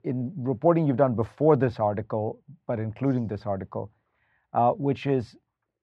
in reporting you've done before this article, but including this article, uh, which is